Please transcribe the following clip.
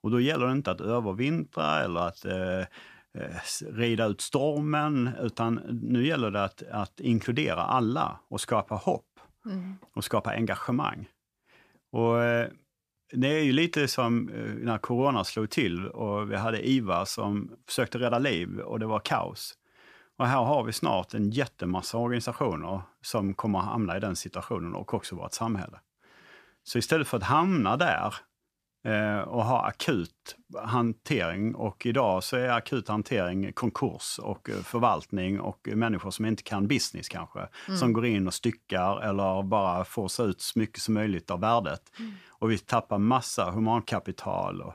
och då gäller det inte att övervintra eller att eh, rida ut stormen, utan nu gäller det att, att inkludera alla och skapa hopp mm. och skapa engagemang. Och, eh, det är ju lite som eh, när corona slog till och vi hade IVA som försökte rädda liv och det var kaos. Och här har vi snart en jättemassa organisationer som kommer att hamna i den situationen och också vårt samhälle. Så istället för att hamna där och ha akut hantering, och idag så är akut hantering konkurs och förvaltning och människor som inte kan business kanske, mm. som går in och styckar eller bara får se ut så mycket som möjligt av värdet. Mm. Och vi tappar massa humankapital. Och,